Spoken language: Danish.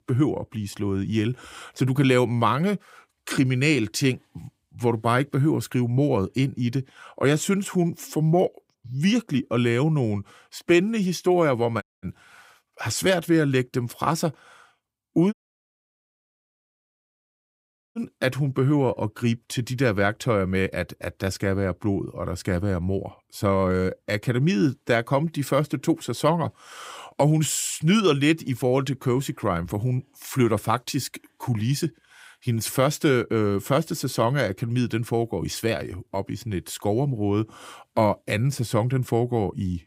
behøver at blive slået ihjel. Så du kan lave mange kriminelle ting, hvor du bare ikke behøver at skrive mordet ind i det. Og jeg synes, hun formår virkelig at lave nogle spændende historier, hvor man har svært ved at lægge dem fra sig, uden at hun behøver at gribe til de der værktøjer med, at at der skal være blod, og der skal være mor. Så øh, akademiet, der er kommet de første to sæsoner, og hun snyder lidt i forhold til cozy crime, for hun flytter faktisk kulisse. Hendes første, øh, første sæson af akademiet, den foregår i Sverige, op i sådan et skovområde, og anden sæson, den foregår i